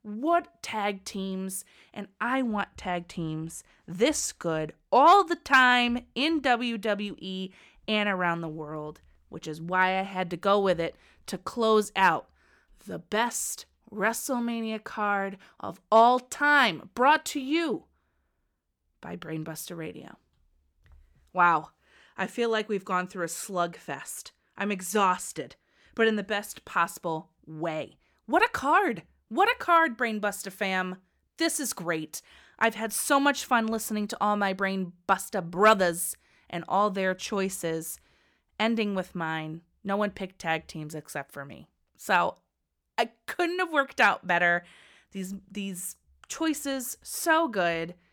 What tag teams. And I want tag teams this good all the time in WWE and around the world, which is why I had to go with it to close out the best WrestleMania card of all time brought to you by Brainbuster Radio. Wow. I feel like we've gone through a slugfest. I'm exhausted, but in the best possible way. What a card! What a card, Brain Busta fam. This is great. I've had so much fun listening to all my Brain Busta brothers and all their choices, ending with mine. No one picked tag teams except for me. So I couldn't have worked out better. These These choices, so good,